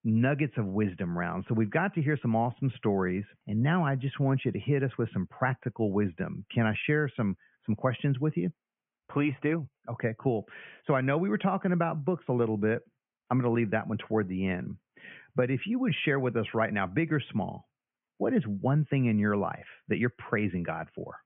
nuggets of wisdom round so we've got to hear some awesome stories and now i just want you to hit us with some practical wisdom can i share some some questions with you please do okay cool so i know we were talking about books a little bit i'm gonna leave that one toward the end but if you would share with us right now big or small what is one thing in your life that you're praising god for